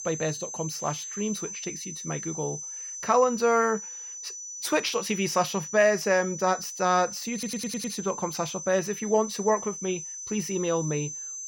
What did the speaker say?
slash streams which takes you to my google calendar twitch.tv slash um, and that's that youtube.com slash if you want to work with me please email me